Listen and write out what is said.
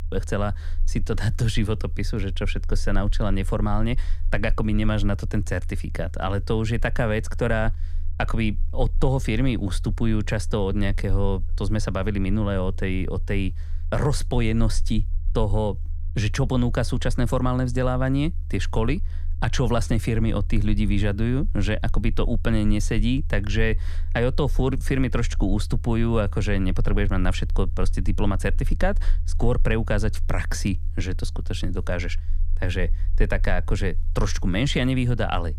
chcela si to dať do životopisu, že čo všetko si sa naučila neformálne, tak ako by nemáš na to ten certifikát. Ale to už je taká vec, ktorá akoby od toho firmy ustupujú často od nejakého, to sme sa bavili minule o tej, o tej rozpojenosti toho, že čo ponúka súčasné formálne vzdelávanie, tie školy a čo vlastne firmy od tých ľudí vyžadujú, že akoby to úplne nesedí, takže aj od toho firmy trošku ústupujú, akože nepotrebuješ mať na všetko proste diploma, certifikát, skôr preukázať v praxi, že to skutočne dokážeš. Takže to je taká akože trošku menšia nevýhoda, ale